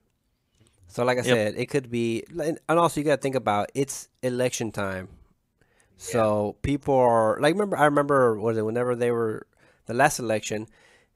So, like I said, yep. it could be. And also, you got to think about it's election time, so yeah. people are like. Remember, I remember was it whenever they were the last election,